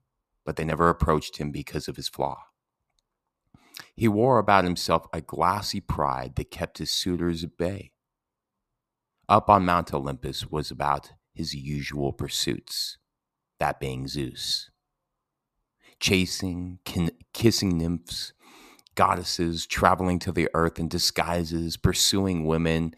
but they never approached him because of his flaw. He wore about himself a glassy pride that kept his suitors at bay. Up on Mount Olympus was about his usual pursuits, that being Zeus. Chasing, kin- kissing nymphs, goddesses, traveling to the earth in disguises, pursuing women,